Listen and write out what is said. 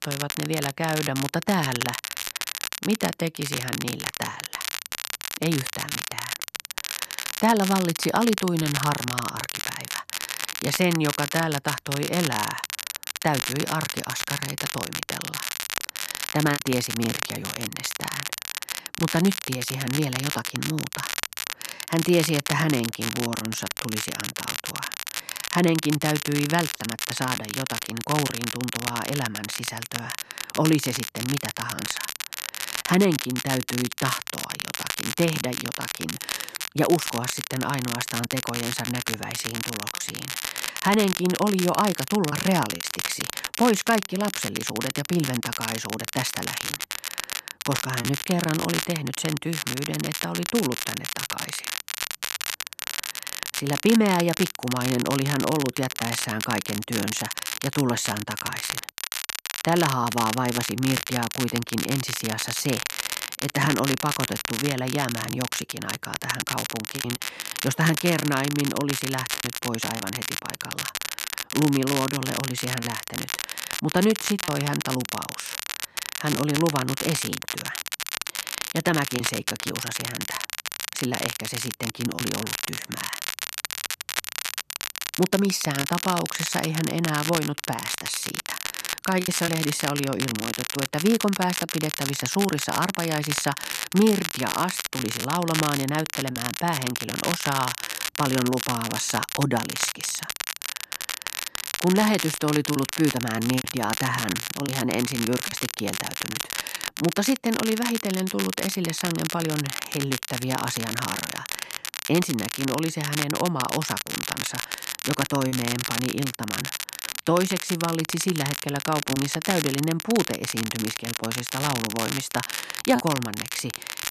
ne vielä käydä, mutta täällä, mitä tekisi hän niillä täällä? Ei yhtään mitään. Täällä vallitsi alituinen harmaa arkipäivä, ja sen, joka täällä tahtoi elää, täytyi arkiaskareita toimitella. Tämän tiesi Mirja jo ennestään, mutta nyt tiesi hän vielä jotakin muuta. Hän tiesi, että hänenkin vuoronsa tulisi antautua. Hänenkin täytyi välttämättä saada jotakin kouriin tuntuvaa elämän sisältöä, oli se sitten mitä tahansa hänenkin täytyi tahtoa jotakin, tehdä jotakin ja uskoa sitten ainoastaan tekojensa näkyväisiin tuloksiin. Hänenkin oli jo aika tulla realistiksi, pois kaikki lapsellisuudet ja pilventakaisuudet tästä lähin, koska hän nyt kerran oli tehnyt sen tyhmyyden, että oli tullut tänne takaisin. Sillä pimeä ja pikkumainen oli hän ollut jättäessään kaiken työnsä ja tullessaan takaisin. Tällä haavaa vaivasi Mirtia kuitenkin ensisijassa se, että hän oli pakotettu vielä jäämään joksikin aikaa tähän kaupunkiin, josta hän kernaimmin olisi lähtenyt pois aivan heti paikalla. Lumiluodolle olisi hän lähtenyt, mutta nyt sitoi häntä lupaus. Hän oli luvannut esiintyä. Ja tämäkin seikka kiusasi häntä, sillä ehkä se sittenkin oli ollut tyhmää mutta missään tapauksessa ei hän enää voinut päästä siitä. Kaikissa lehdissä oli jo ilmoitettu, että viikon päästä pidettävissä suurissa arpajaisissa Myrdja Ast tulisi laulamaan ja näyttelemään päähenkilön osaa paljon lupaavassa odaliskissa. Kun lähetystö oli tullut pyytämään Myrdjaa tähän, oli hän ensin jyrkästi kieltäytynyt, mutta sitten oli vähitellen tullut esille sangen paljon hellyttäviä asianhaaroja. Ensinnäkin oli se hänen oma osakuntansa, joka toimeen pani iltaman. Toiseksi vallitsi sillä hetkellä kaupungissa täydellinen puute esiintymiskelpoisista lauluvoimista. Ja kolmanneksi